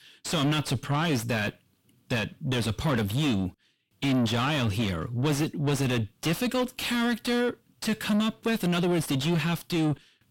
So I'm not surprised that that there's a part of you in Gile here. Was it was it a difficult character to come up with? In other words, did you have to